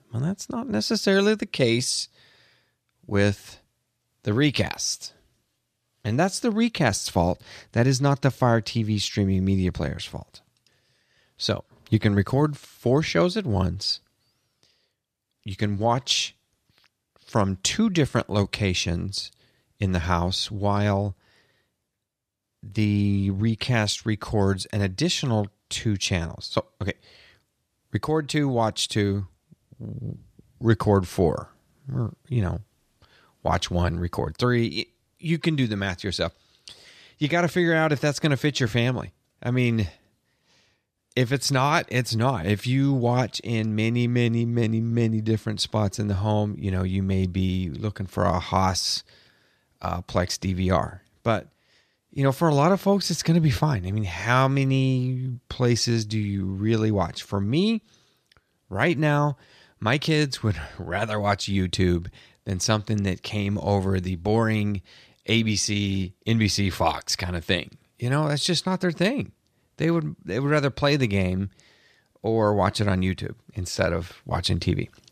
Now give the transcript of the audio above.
Well, that's not necessarily the case with the recast. And that's the recast's fault. That is not the Fire TV streaming media player's fault. So you can record four shows at once. You can watch from two different locations in the house while. The recast records an additional two channels. So, okay, record two, watch two, record four, or you know, watch one, record three. You can do the math yourself. You got to figure out if that's going to fit your family. I mean, if it's not, it's not. If you watch in many, many, many, many different spots in the home, you know, you may be looking for a Haas uh, Plex DVR. But you know, for a lot of folks, it's going to be fine. I mean, how many places do you really watch? For me, right now, my kids would rather watch YouTube than something that came over the boring ABC, NBC, Fox kind of thing. You know, that's just not their thing. They would, they would rather play the game or watch it on YouTube instead of watching TV.